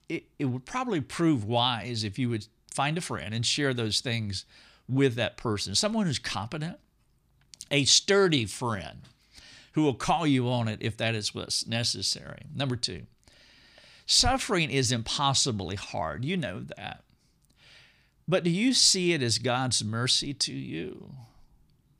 it, it would probably prove wise if you would find a friend and share those things with that person someone who's competent a sturdy friend who will call you on it if that is what's necessary number two suffering is impossibly hard you know that but do you see it as God's mercy to you?